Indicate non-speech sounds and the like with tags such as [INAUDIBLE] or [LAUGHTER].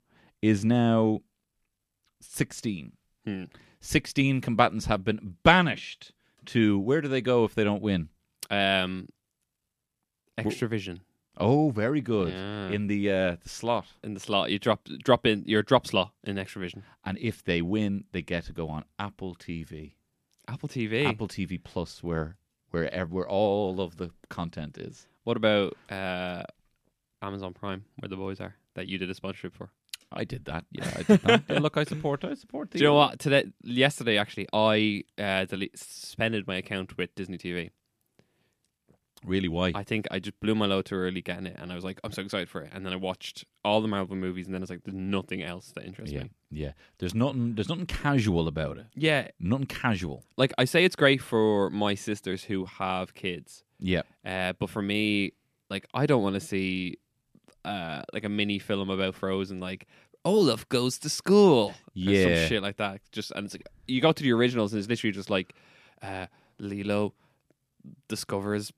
is now sixteen. Hmm. Sixteen combatants have been banished. To where do they go if they don't win? Um, Extravision. Oh, very good. Yeah. In the, uh, the slot. In the slot, you drop drop in your drop slot in Extravision. And if they win, they get to go on Apple TV. Apple TV. Apple TV Plus, where where, where all of the content is. What about uh, Amazon Prime, where the boys are that you did a sponsorship for? I did that. Yeah. I did that. [LAUGHS] and look, I support I support the Do you world. know what, Today, yesterday actually, I uh deleted, suspended my account with Disney TV. Really? Why? I think I just blew my load too early getting it and I was like, I'm so excited for it. And then I watched all the Marvel movies and then I was like, There's nothing else that interests yeah. me. Yeah. There's nothing there's nothing casual about it. Yeah. Nothing casual. Like I say it's great for my sisters who have kids. Yeah. Uh, but for me, like I don't want to see uh, like a mini film about Frozen, like Olaf goes to school, or yeah, some shit like that. Just and it's like, you got to the originals, and it's literally just like uh, Lilo discovers